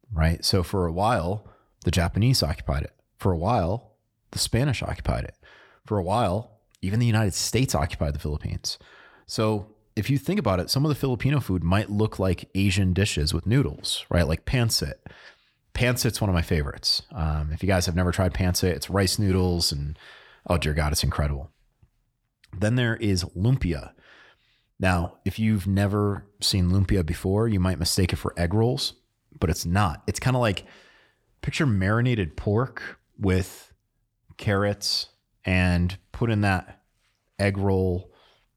right so for a while the japanese occupied it for a while the spanish occupied it for a while even the united states occupied the philippines so if you think about it, some of the Filipino food might look like Asian dishes with noodles, right? Like pancit. Pancit's one of my favorites. Um, if you guys have never tried pancit, it's rice noodles and oh dear God, it's incredible. Then there is lumpia. Now, if you've never seen lumpia before, you might mistake it for egg rolls, but it's not. It's kind of like picture marinated pork with carrots and put in that egg roll.